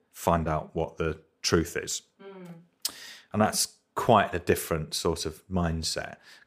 find out what the truth is. Mm. And that's quite a different sort of mindset